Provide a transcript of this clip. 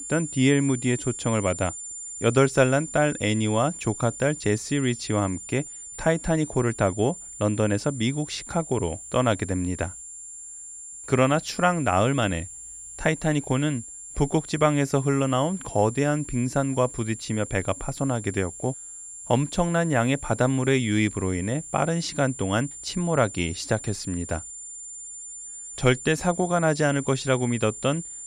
디엘 무디의 초청을 받아 8살 난딸 애니와 조카 딸 제시 리치와 함께 타이타니코를 타고 런던에서 미국 시카고로 떠나게 됩니다. 그러나 추락 나흘 만에 타이타니코는 북극 지방에서 흘러나온 거대한 빙산과 부딪히며 배가 파손하게 되었고 엄청난 양의 바닷물의 유입으로 인해 빠른 시간 동안 침몰하기 시작했습니다. 절대 사고가 나지 않을 것이라고 믿었던